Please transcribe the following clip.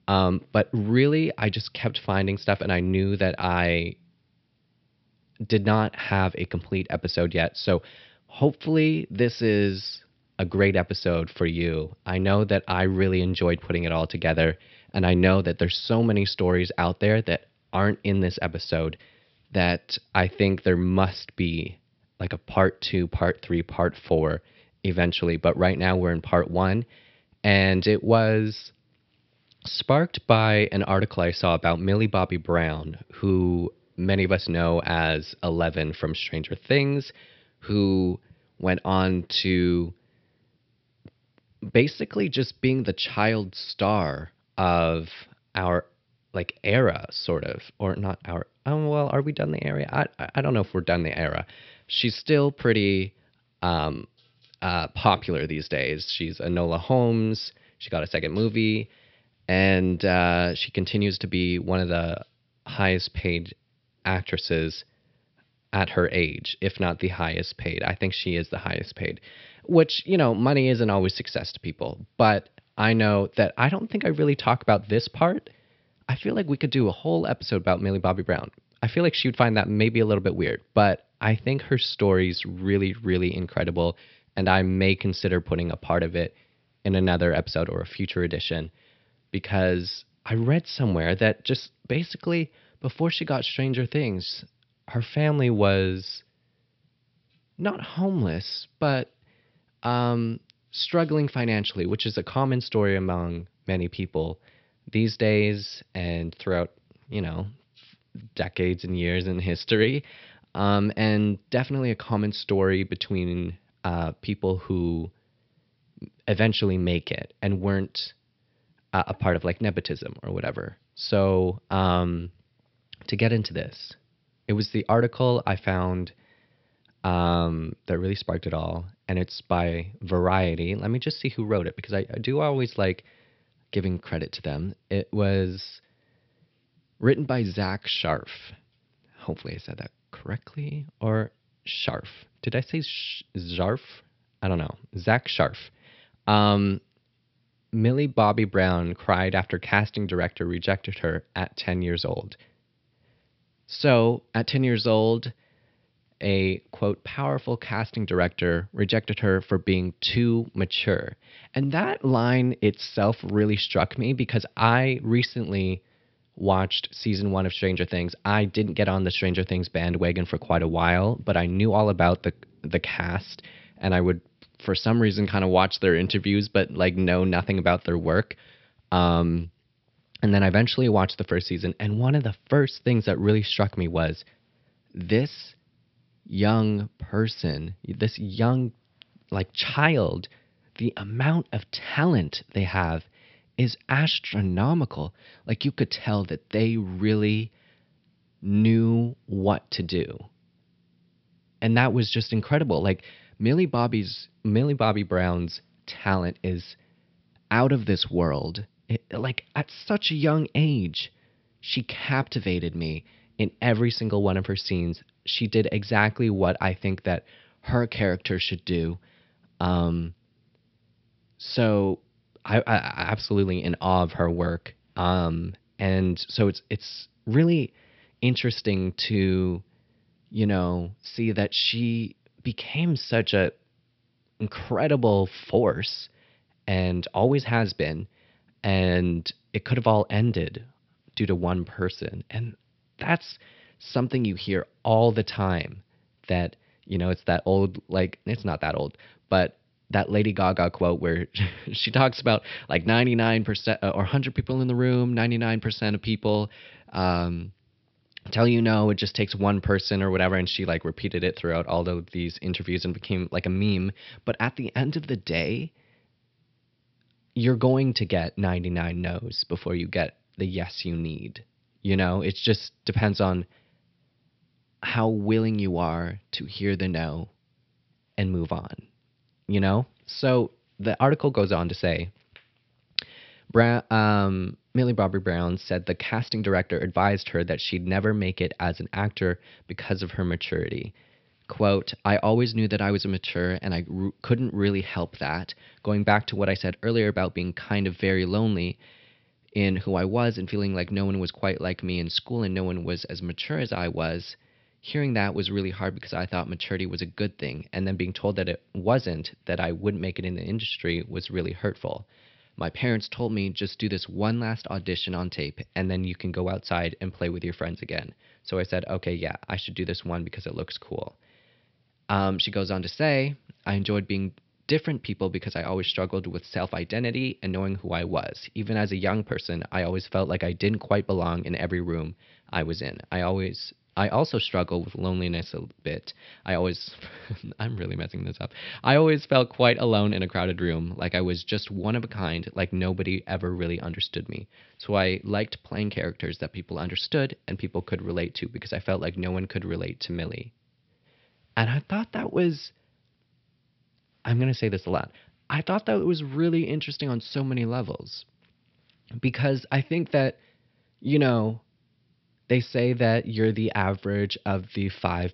um but really i just kept finding stuff and i knew that i Did not have a complete episode yet. So, hopefully, this is a great episode for you. I know that I really enjoyed putting it all together. And I know that there's so many stories out there that aren't in this episode that I think there must be like a part two, part three, part four eventually. But right now, we're in part one. And it was sparked by an article I saw about Millie Bobby Brown, who Many of us know as Eleven from Stranger Things, who went on to basically just being the child star of our like era, sort of. Or not our. Oh well, are we done the era? I, I don't know if we're done the era. She's still pretty um, uh, popular these days. She's Anola Holmes. She got a second movie, and uh, she continues to be one of the highest paid. Actresses at her age, if not the highest paid. I think she is the highest paid, which, you know, money isn't always success to people. But I know that I don't think I really talk about this part. I feel like we could do a whole episode about Millie Bobby Brown. I feel like she would find that maybe a little bit weird, but I think her story's really, really incredible. And I may consider putting a part of it in another episode or a future edition because I read somewhere that just basically before she got stranger things her family was not homeless but um struggling financially which is a common story among many people these days and throughout you know decades and years in history um and definitely a common story between uh people who eventually make it and weren't a, a part of like nepotism or whatever so um to get into this, it was the article I found um, that really sparked it all. And it's by Variety. Let me just see who wrote it because I, I do always like giving credit to them. It was written by Zach Scharf. Hopefully, I said that correctly. Or Scharf. Did I say sh- Zarf? I don't know. Zach Scharf. Um, Millie Bobby Brown cried after casting director rejected her at 10 years old. So at ten years old, a quote, powerful casting director rejected her for being too mature. And that line itself really struck me because I recently watched season one of Stranger Things. I didn't get on the Stranger Things bandwagon for quite a while, but I knew all about the the cast and I would for some reason kind of watch their interviews, but like know nothing about their work. Um and then i eventually watched the first season and one of the first things that really struck me was this young person this young like child the amount of talent they have is astronomical like you could tell that they really knew what to do and that was just incredible like millie bobby's millie bobby brown's talent is out of this world it, like at such a young age, she captivated me in every single one of her scenes. She did exactly what I think that her character should do. Um, so I, I absolutely in awe of her work. Um, and so it's it's really interesting to, you know, see that she became such a incredible force, and always has been. And it could have all ended due to one person. And that's something you hear all the time that, you know, it's that old, like, it's not that old, but that Lady Gaga quote where she talks about like 99% or 100 people in the room, 99% of people um, tell you no, it just takes one person or whatever. And she like repeated it throughout all of these interviews and became like a meme. But at the end of the day, you're going to get 99 no's before you get the yes you need. You know, it just depends on how willing you are to hear the no and move on. You know, so the article goes on to say, Bra- um, Millie Bobby Brown said the casting director advised her that she'd never make it as an actor because of her maturity. Quote, I always knew that I was immature and I re- couldn't really help that. Going back to what I said earlier about being kind of very lonely in who I was and feeling like no one was quite like me in school and no one was as mature as I was, hearing that was really hard because I thought maturity was a good thing. And then being told that it wasn't, that I wouldn't make it in the industry, was really hurtful. My parents told me, just do this one last audition on tape and then you can go outside and play with your friends again. So I said, okay, yeah, I should do this one because it looks cool. Um, she goes on to say i enjoyed being different people because i always struggled with self identity and knowing who i was even as a young person i always felt like i didn't quite belong in every room i was in i always i also struggle with loneliness a bit i always i'm really messing this up i always felt quite alone in a crowded room like i was just one of a kind like nobody ever really understood me so i liked playing characters that people understood and people could relate to because i felt like no one could relate to millie and i thought that was i'm going to say this a lot i thought that it was really interesting on so many levels because i think that you know they say that you're the average of the